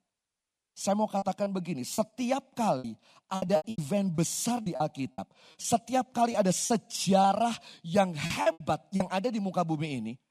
Saya mau katakan begini, setiap kali ada event besar di Alkitab, setiap kali ada sejarah yang hebat yang ada di muka bumi ini,